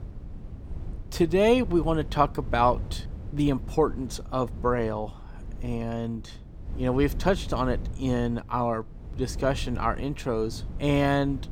Today we want to talk about the importance of Braille and you know, we've touched on it in our discussion, our intros, and